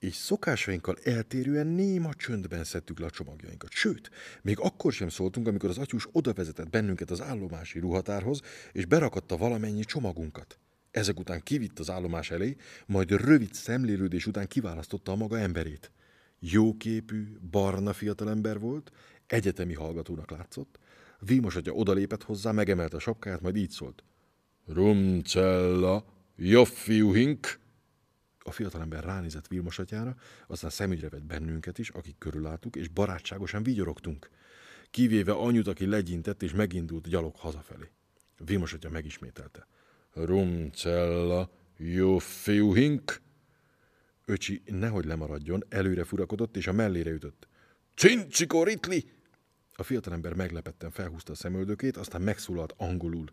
és szokásainkkal eltérően néma csöndben szedtük le a csomagjainkat. Sőt, még akkor sem szóltunk, amikor az atyus oda vezetett bennünket az állomási ruhatárhoz, és berakadta valamennyi csomagunkat. Ezek után kivitt az állomás elé, majd rövid szemlélődés után kiválasztotta a maga emberét. Jóképű, barna fiatalember volt, egyetemi hallgatónak látszott. Vilmos atya odalépett hozzá, megemelte a sapkáját, majd így szólt: Rumcella, jó fiúink! A fiatalember ránézett Vilmos atyára, aztán szemügyre vett bennünket is, akik körül láttuk, és barátságosan vigyorogtunk. Kivéve anyut, aki legyintett és megindult, gyalog hazafelé. Vilmos atya megismételte rumcella, jó fiúhink! Öcsi nehogy lemaradjon, előre furakodott és a mellére ütött. Csincsikó ritli! A fiatalember meglepetten felhúzta a szemöldökét, aztán megszólalt angolul.